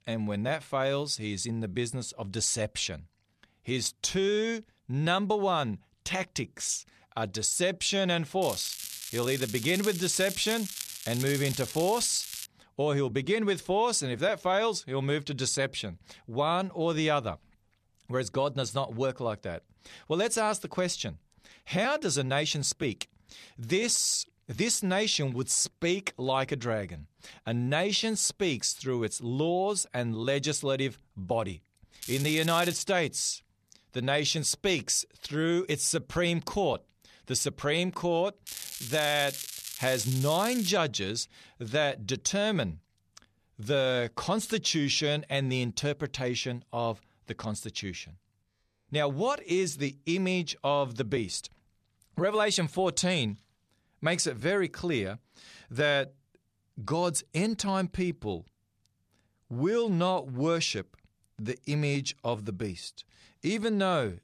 and when that fails, he is in the business of deception. His two number one tactics are deception and force. He'll either begin with deception and move into force or he will begin with force and if that fails he'll move to deception one or the other whereas god does not work like that well let's ask the question how does a nation speak this this nation would speak like a dragon a nation speaks through its laws and legislative body in the united states the nation speaks through its supreme court the supreme court that has nine judges that determine the Constitution and the interpretation of the Constitution. Now, what is the image of the beast? Revelation 14 makes it very clear that God's end time people will not worship the image of the beast, even though